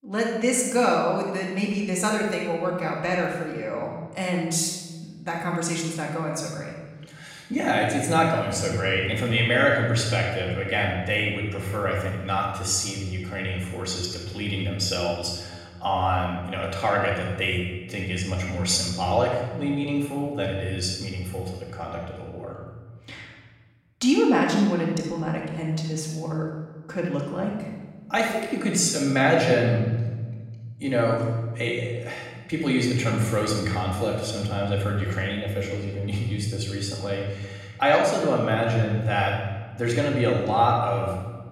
let this go then maybe this other thing will work out better for you and that conversation's not going so great yeah it's it's not going so great and from the american perspective again they would prefer i think not to see the ukrainian forces depleting themselves on you know a target that they think is much more symbolically meaningful than it is meaningful to the conduct of the war do you imagine what a diplomatic end to this war could look like i think you could imagine you know a, people use the term frozen conflict sometimes i've heard ukrainian officials even use this recently i also though imagine that there's going to be a lot of